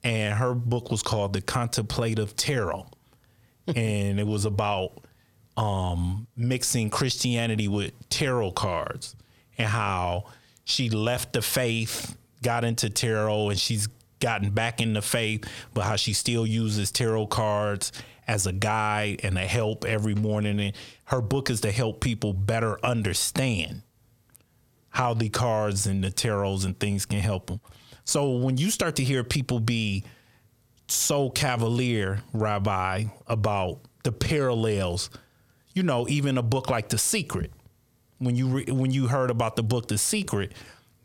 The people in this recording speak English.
and her book was called The Contemplative Tarot. and it was about um, mixing Christianity with tarot cards and how she left the faith, got into tarot, and she's gotten back in the faith, but how she still uses tarot cards as a guide and a help every morning. And her book is to help people better understand how the cards and the tarots and things can help them. So when you start to hear people be so cavalier rabbi about the parallels you know even a book like the secret when you re- when you heard about the book the secret